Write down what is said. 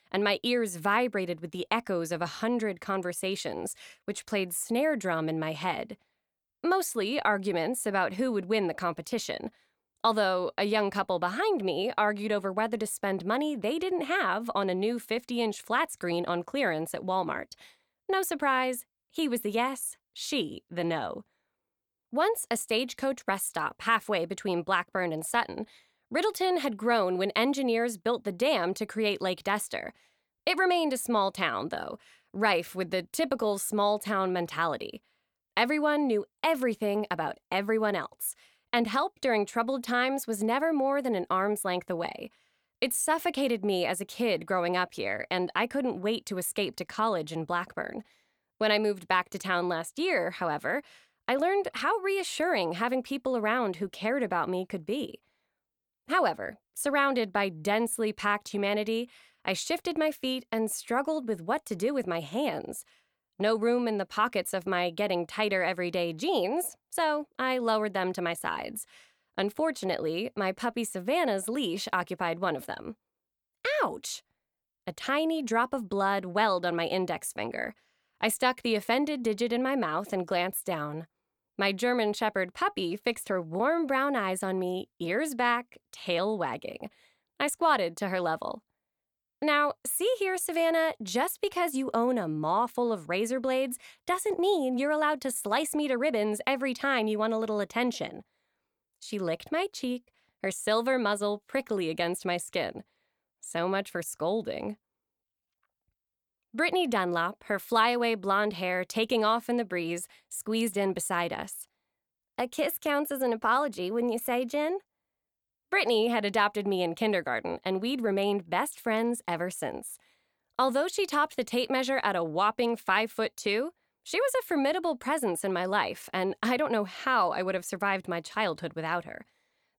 and my ears vibrated with the echoes of a hundred conversations, which played snare drum in my head. Mostly arguments about who would win the competition, although a young couple behind me argued over whether to spend money they didn't have on a new 50 inch flat screen on clearance at Walmart. No surprise, he was the yes, she the no. Once a stagecoach rest stop halfway between Blackburn and Sutton, Riddleton had grown when engineers built the dam to create Lake Dester. It remained a small town, though, rife with the typical small town mentality. Everyone knew everything about everyone else, and help during troubled times was never more than an arm's length away. It suffocated me as a kid growing up here, and I couldn't wait to escape to college in Blackburn. When I moved back to town last year, however, I learned how reassuring having people around who cared about me could be. However, surrounded by densely packed humanity, I shifted my feet and struggled with what to do with my hands. No room in the pockets of my getting tighter everyday jeans, so I lowered them to my sides. Unfortunately, my puppy Savannah's leash occupied one of them. Ouch! A tiny drop of blood welled on my index finger. I stuck the offended digit in my mouth and glanced down. My German Shepherd puppy fixed her warm brown eyes on me, ears back, tail wagging. I squatted to her level. Now, see here, Savannah, just because you own a maw full of razor blades doesn't mean you're allowed to slice me to ribbons every time you want a little attention. She licked my cheek, her silver muzzle prickly against my skin. So much for scolding. Brittany Dunlop her flyaway blonde hair taking off in the breeze squeezed in beside us a kiss counts as an apology when you say Jen Brittany had adopted me in kindergarten and we'd remained best friends ever since although she topped the tape measure at a whopping five- foot two she was a formidable presence in my life and I don't know how I would have survived my childhood without her